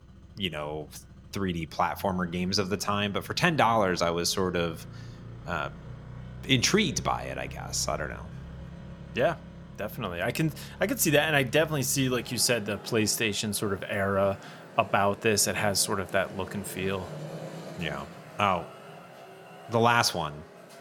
you know, 3D platformer games of the time. But for ten dollars, I was sort of um, intrigued by it. I guess I don't know. Yeah, definitely. I can I can see that, and I definitely see, like you said, the PlayStation sort of era about this. It has sort of that look and feel. Yeah. Oh the last one